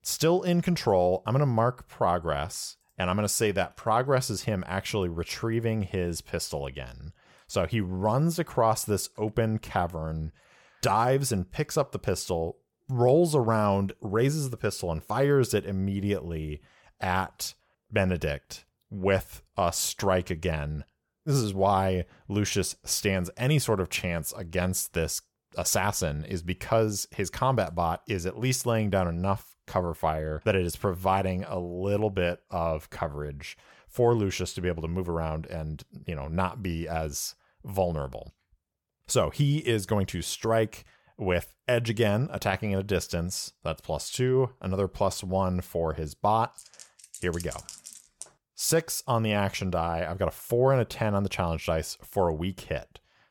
still in control. I'm going to mark progress, and I'm going to say that progress is him actually retrieving his pistol again. So he runs across this open cavern. Dives and picks up the pistol, rolls around, raises the pistol and fires it immediately at Benedict with a strike again. This is why Lucius stands any sort of chance against this assassin is because his combat bot is at least laying down enough cover fire that it is providing a little bit of coverage for Lucius to be able to move around and, you know, not be as vulnerable. So he is going to strike with Edge again, attacking at a distance. That's plus two, another plus one for his bot. Here we go. Six on the action die. I've got a four and a 10 on the challenge dice for a weak hit.